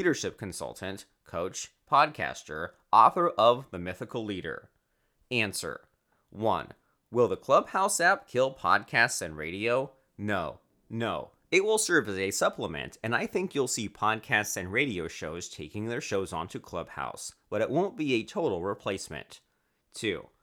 consultant, coach, podcaster, author of The Mythical Leader. Answer 1. Will the Clubhouse app kill podcasts and radio? No. No. It will serve as a supplement, and I think you'll see podcasts and radio shows taking their shows onto Clubhouse, but it won't be a total replacement. 2.